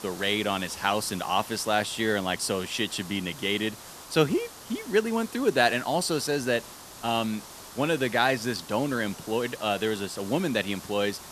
raid on his house and office last year, and like so shit should be negated. So he he really went through with that. And also says that um, one of the guys this donor employed, uh, there was this, a woman that he employs.